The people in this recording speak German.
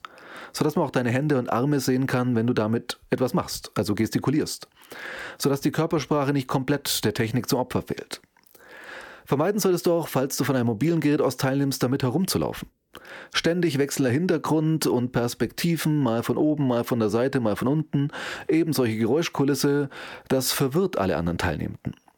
So dass man auch deine Hände und Arme sehen kann, wenn du damit etwas machst, also gestikulierst. So dass die Körpersprache nicht komplett der Technik zum Opfer fehlt. Vermeiden solltest du auch, falls du von einem mobilen Gerät aus teilnimmst, damit herumzulaufen. Ständig wechselnder Hintergrund und Perspektiven, mal von oben, mal von der Seite, mal von unten, eben solche Geräuschkulisse. Das verwirrt alle anderen Teilnehmenden.